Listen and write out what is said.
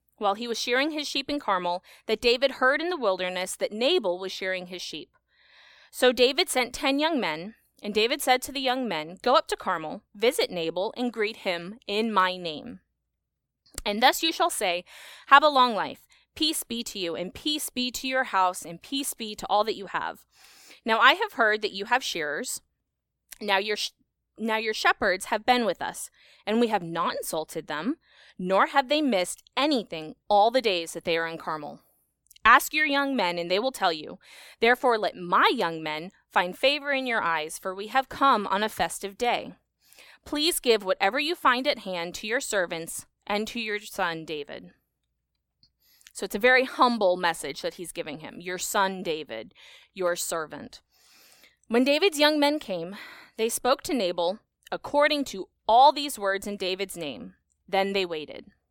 while he was shearing his sheep in carmel that david heard in the wilderness that nabal was shearing his sheep so david sent 10 young men and david said to the young men go up to carmel visit nabal and greet him in my name and thus you shall say have a long life peace be to you and peace be to your house and peace be to all that you have now i have heard that you have shearers now your sh- now your shepherds have been with us and we have not insulted them nor have they missed anything all the days that they are in Carmel. Ask your young men, and they will tell you. Therefore, let my young men find favor in your eyes, for we have come on a festive day. Please give whatever you find at hand to your servants and to your son David. So it's a very humble message that he's giving him your son David, your servant. When David's young men came, they spoke to Nabal according to all these words in David's name. Then they waited.